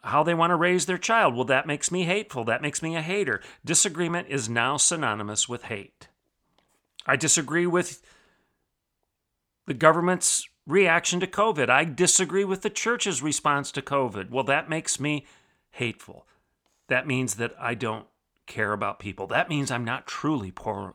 how they want to raise their child, well, that makes me hateful, that makes me a hater. Disagreement is now synonymous with hate. I disagree with the government's reaction to COVID. I disagree with the church's response to COVID. Well, that makes me hateful. That means that I don't. Care about people. That means I'm not truly